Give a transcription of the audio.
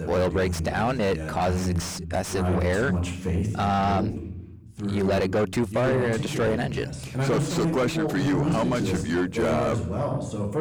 oil breaks down, it causes excessive wear. Um, you let it go too far, you're going to destroy an engine. So So question for you: how much of your job